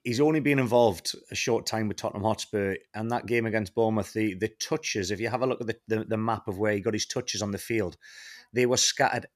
he's only been involved a short time with Tottenham Hotspur. And that game against Bournemouth, the the touches, if you have a look at the, the, the map of where he got his touches on the field, they were scattered